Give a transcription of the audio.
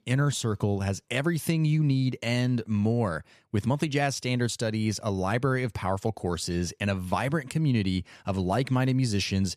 Inner Circle has everything you need and more. With monthly jazz standard studies, a library of powerful courses, and a vibrant community of like minded musicians,